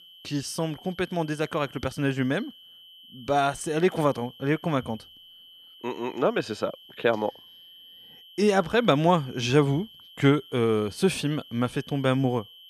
qui semble complètement en désaccord avec le personnage lui-même, bah c'est, elle, est convaincante, elle est convaincante. Non mais c'est ça clairement. Et après bah moi j'avoue. Que euh, ce film m'a fait tomber amoureux